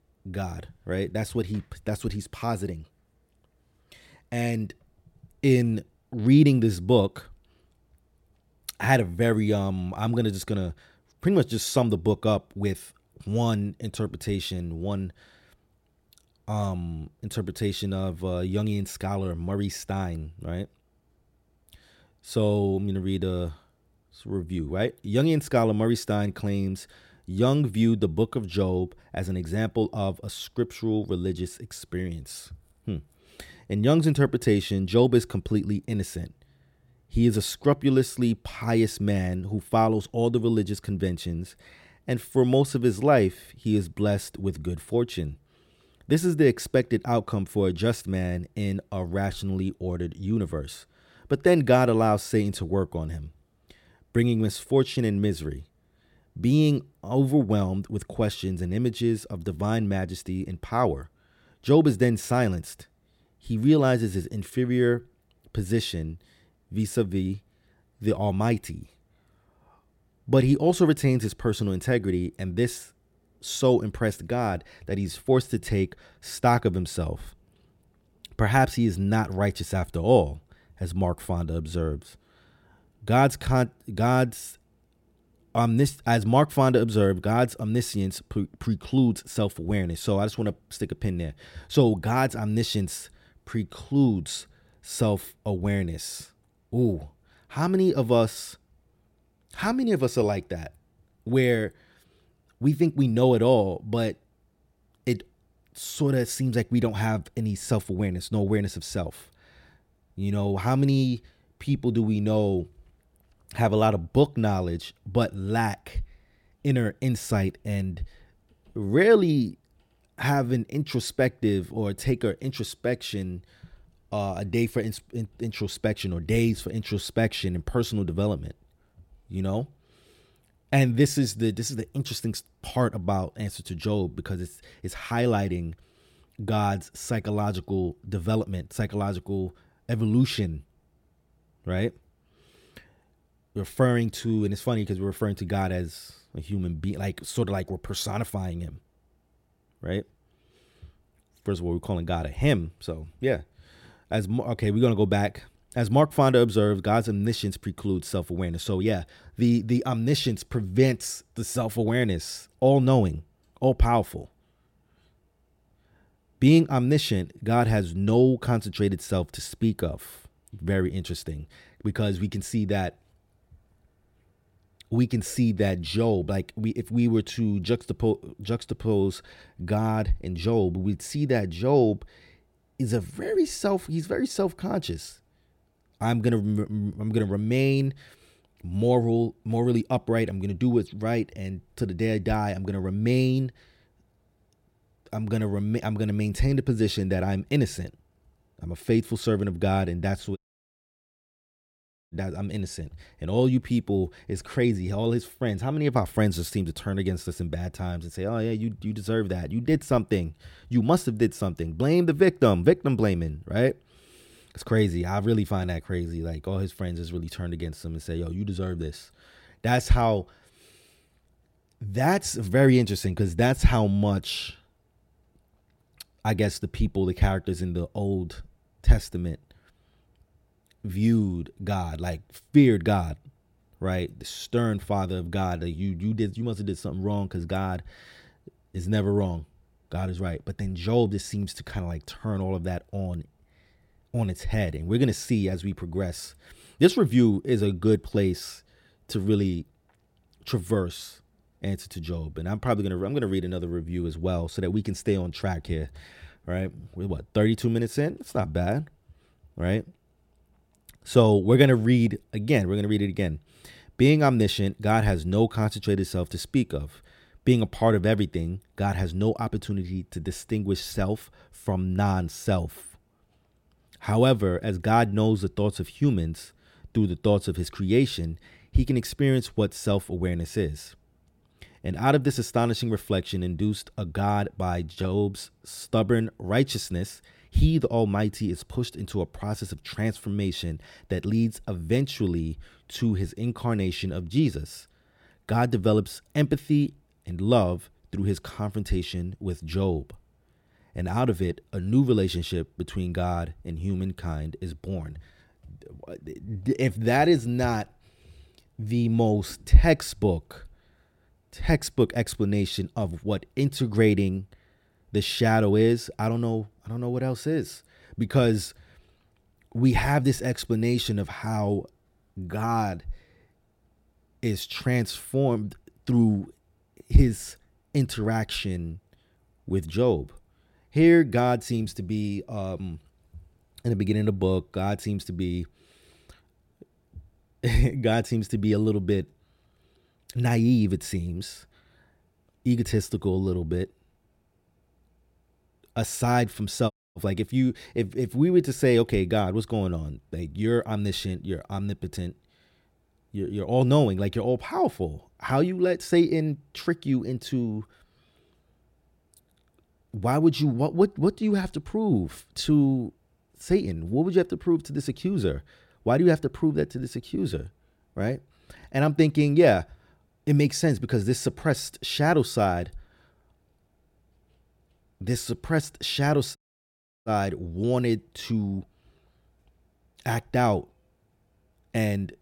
god right that's what he that's what he's positing and in reading this book I had a very um I'm gonna just gonna pretty much just sum the book up with one interpretation one um, interpretation of uh, Jungian scholar Murray Stein right so I'm gonna read a, a review right Jungian scholar Murray Stein claims young viewed the book of Job as an example of a scriptural religious experience hmm. in young's interpretation job is completely innocent. He is a scrupulously pious man who follows all the religious conventions, and for most of his life, he is blessed with good fortune. This is the expected outcome for a just man in a rationally ordered universe. But then God allows Satan to work on him, bringing misfortune and misery. Being overwhelmed with questions and images of divine majesty and power, Job is then silenced. He realizes his inferior position. Vis-a-vis the Almighty. But he also retains his personal integrity, and this so impressed God that he's forced to take stock of himself. Perhaps he is not righteous after all, as Mark Fonda observes. God's, con- God's omnis- As Mark Fonda observed, God's omniscience pre- precludes self-awareness. So I just wanna stick a pin there. So God's omniscience precludes self-awareness. Oh, how many of us how many of us are like that? Where we think we know it all, but it sorta of seems like we don't have any self-awareness, no awareness of self. You know, how many people do we know have a lot of book knowledge but lack inner insight and rarely have an introspective or take our introspection uh, a day for introspection or days for introspection and personal development you know and this is the this is the interesting part about answer to job because it's it's highlighting God's psychological development psychological evolution right we're referring to and it's funny because we're referring to god as a human being like sort of like we're personifying him right first of all we're calling god a him so yeah as okay, we're gonna go back. As Mark Fonda observed, God's omniscience precludes self-awareness. So yeah, the, the omniscience prevents the self-awareness. All knowing, all powerful. Being omniscient, God has no concentrated self to speak of. Very interesting, because we can see that. We can see that Job, like we, if we were to juxtapose, juxtapose God and Job, we'd see that Job. Is a very self, he's very self-conscious. I'm gonna I'm gonna remain moral morally upright. I'm gonna do what's right, and to the day I die, I'm gonna remain I'm gonna remain, I'm gonna maintain the position that I'm innocent. I'm a faithful servant of God and that's what that I'm innocent. And all you people is crazy, all his friends, how many of our friends just seem to turn against us in bad times and say, Oh yeah, you you deserve that. You did something, you must have did something. Blame the victim, victim blaming, right? It's crazy. I really find that crazy. Like all his friends just really turned against him and say, "Yo, you deserve this." That's how. That's very interesting because that's how much, I guess, the people, the characters in the Old Testament viewed God, like feared God, right? The stern Father of God. Like you you did you must have did something wrong because God is never wrong. God is right. But then Job just seems to kind of like turn all of that on. On its head, and we're gonna see as we progress. This review is a good place to really traverse, answer to Job, and I'm probably gonna I'm gonna read another review as well, so that we can stay on track here. All right, we're what 32 minutes in. It's not bad, All right? So we're gonna read again. We're gonna read it again. Being omniscient, God has no concentrated self to speak of. Being a part of everything, God has no opportunity to distinguish self from non-self. However, as God knows the thoughts of humans through the thoughts of his creation, he can experience what self-awareness is. And out of this astonishing reflection induced a God by Job's stubborn righteousness, he the Almighty is pushed into a process of transformation that leads eventually to his incarnation of Jesus. God develops empathy and love through his confrontation with Job and out of it a new relationship between god and humankind is born if that is not the most textbook textbook explanation of what integrating the shadow is i don't know i don't know what else is because we have this explanation of how god is transformed through his interaction with job here, God seems to be um, in the beginning of the book. God seems to be. God seems to be a little bit naive. It seems egotistical a little bit. Aside from self, like if you if if we were to say, okay, God, what's going on? Like you're omniscient, you're omnipotent, you're you're all knowing. Like you're all powerful. How you let Satan trick you into why would you what, what what do you have to prove to satan what would you have to prove to this accuser why do you have to prove that to this accuser right and i'm thinking yeah it makes sense because this suppressed shadow side this suppressed shadow side wanted to act out and